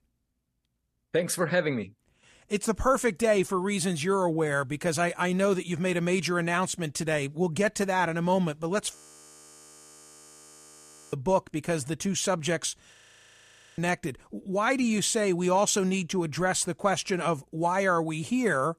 Thanks for having me. It's the perfect day for reasons you're aware, because I, I know that you've made a major announcement today. We'll get to that in a moment, but let's first the book, because the two subjects interconnected. Why do you say we also need to address the question of why are we here